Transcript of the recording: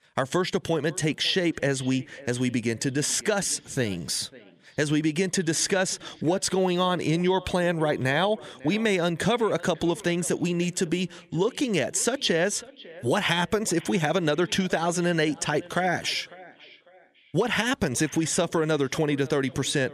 Our first appointment takes shape as we, as we begin to discuss things. As we begin to discuss what's going on in your plan right now, we may uncover a couple of things that we need to be looking at, such as what happens if we have another 2008 type crash. What happens if we suffer another 20 to